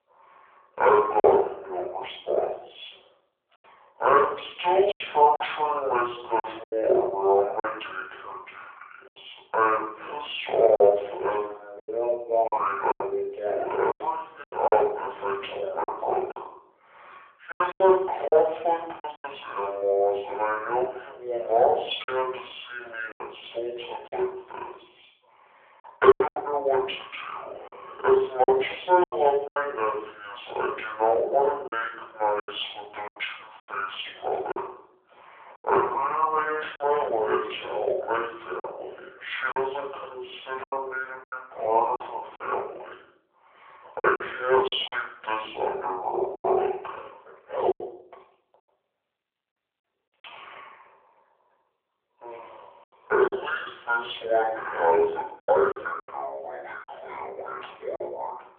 I have gotten no response. I am still structuring my schedule around my daycare duties. I am pissed off and more worried I will blow everything up if I tell my brother. He has had conflict with his in laws, and I know he will not stand to see me insulted like this. I don't know what to do. As much as I love my nephews, I do not want to make nice with their two faced mother. I rearrange my life to help my family. She doesn't consider me to be part of her family. I can't sweep this under a rug. Help. At least this one has, I think, a really clear way forward.